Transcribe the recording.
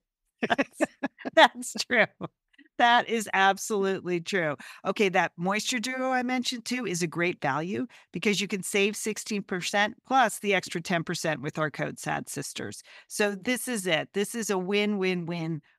That's, that's true. That is absolutely true. Okay, that moisture duo I mentioned too is a great value because you can save sixteen percent plus the extra ten percent with our code Sad Sisters. So this is it. This is a win-win-win